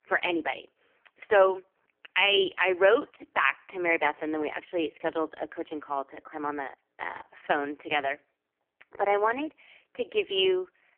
for anybody. So, I, I wrote back to Mary Beth and then we actually scheduled a coaching call to climb on the uh, phone together. But I wanted to give you